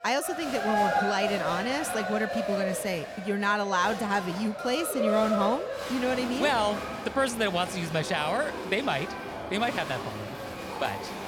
I also think that when we're polite and honest, like what are people gonna say? You're not allowed to have a you place in your own home. You know what I mean? Well, the person that wants to use my shower, they might. they might have that follow up. but